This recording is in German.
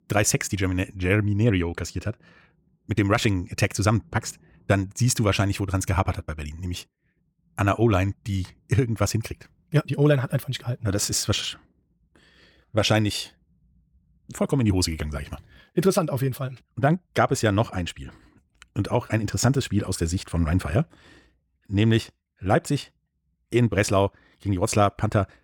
drei 6 die Germinario kassiert hat, mit dem Rushing Attack zusammenpackst, dann siehst du wahrscheinlich, wo es gehapert hat bei Berlin. Nämlich Anna O-Line, die irgendwas hinkriegt. Ja, die O-Line hat einfach nicht gehalten. Ja, das ist wahrscheinlich vollkommen in die Hose gegangen, sage ich mal. Interessant auf jeden Fall. Und dann gab es ja noch ein Spiel. Und auch ein interessantes Spiel aus der Sicht von Reinfire. Nämlich Leipzig in Breslau gegen die rotzla Panther